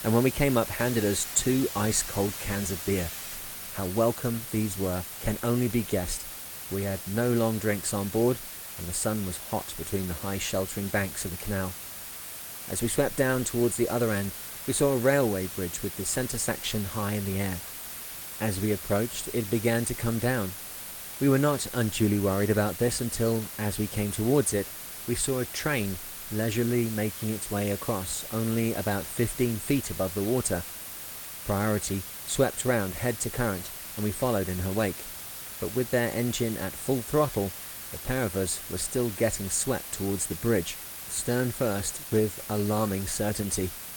and when we came up, handed us two ice cold cans of beer. How welcome these were can only be guessed, for we had no long drinks on board, and the sun was hot between the high sheltering banks of the canal. As we swept down towards the other end, we saw a railway bridge with the centre section high in the air. As we approached, it began to come down. We were not unduly worried about this until, as we came towards it, we saw a train. Leisurely making its way across, only about fifteen feet above the water. Priority swept round head to current, and we followed in her wake. But with their engine at full throttle, the pair of us were still getting swept towards the bridge, stern first, with alarming certainty.